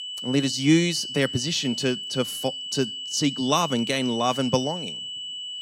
And leaders use their position to, to to seek love and gain love and belonging.